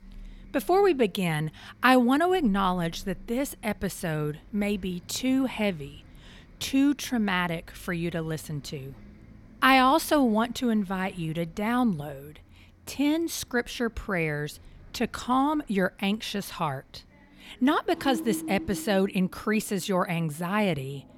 Before we begin, I want to acknowledge that this episode may be too heavy, too traumatic for you to listen to. I also want to invite you to download 10 scripture prayers to calm your anxious heart. Not because this episode increases your anxiety,